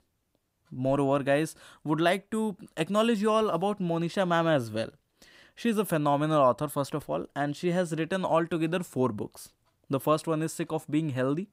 Moreover, guys, would like to acknowledge you all about Monisha Mama as well. She is a phenomenal author first of all and she has written altogether four books. The first one is Sick of Being Healthy.